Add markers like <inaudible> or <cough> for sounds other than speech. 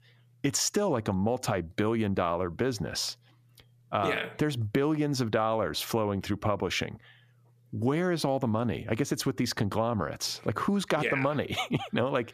It's still like a multi billion dollar business. Uh, yeah. There's billions of dollars flowing through publishing. Where is all the money? I guess it's with these conglomerates. Like, who's got yeah. the money? <laughs> you know, like